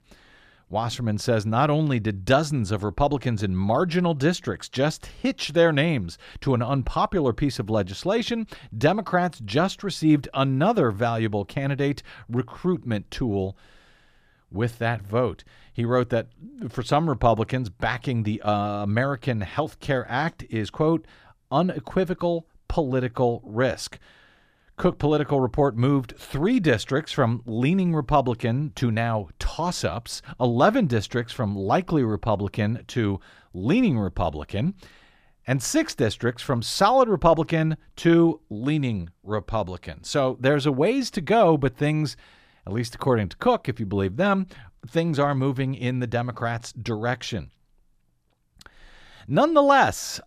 Wasserman says not only did dozens of Republicans in marginal districts just hitch their names to an unpopular piece of legislation, Democrats just received another valuable candidate recruitment tool with that vote. He wrote that for some Republicans, backing the uh, American Health Care Act is, quote, unequivocal political risk. Cook Political Report moved three districts from leaning Republican to now toss ups, 11 districts from likely Republican to leaning Republican, and six districts from solid Republican to leaning Republican. So there's a ways to go, but things, at least according to Cook, if you believe them, things are moving in the Democrats' direction. Nonetheless,